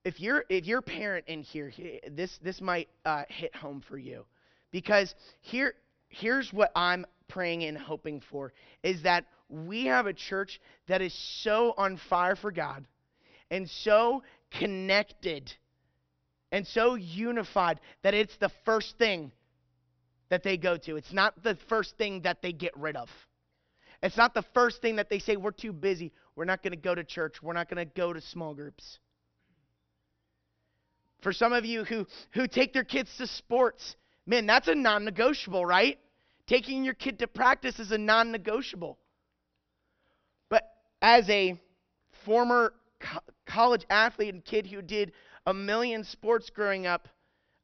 If you're if you parent in here, this this might uh, hit home for you. Because here, here's what I'm praying and hoping for is that we have a church that is so on fire for God and so connected and so unified that it's the first thing that they go to. It's not the first thing that they get rid of. It's not the first thing that they say, We're too busy. We're not going to go to church. We're not going to go to small groups. For some of you who, who take their kids to sports, Man, that's a non negotiable, right? Taking your kid to practice is a non negotiable. But as a former co- college athlete and kid who did a million sports growing up,